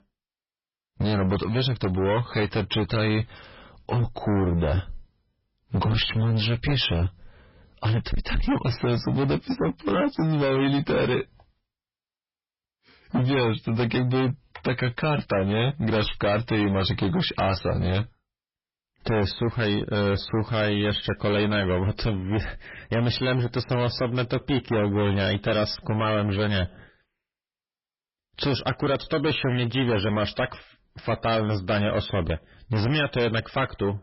Nie, no bo to, wiesz jak to było? Hejter czytaj. I... O kurde, gość mądrze pisze. Ale to i tak nie ma sensu, bo napisał Polacy z małej litery. Wiesz, to tak jakby taka karta, nie? Grasz w karty i masz jakiegoś asa, nie? Ty, słuchaj, y, słuchaj jeszcze kolejnego, bo to... Ja myślałem, że to są osobne topiki ogólnie, i teraz skumałem, że nie. Cóż, akurat tobie się nie dziwię, że masz tak f- fatalne zdanie o sobie. Nie zmienia to jednak faktu,